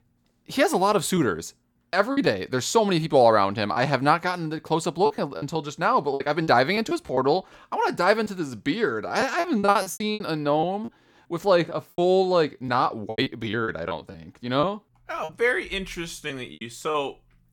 he has a lot of suitors. Every day. There's so many people around him. I have not gotten the close-up look until just now. But, like, I've been diving into his portal. I want to dive into this beard. I-, I have not seen a gnome with, like, a full, like, not-white beard, I don't think. You know? Oh, very interesting that you... So,